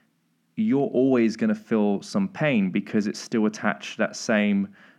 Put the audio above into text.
You're always going to feel some pain because it's still attached to that same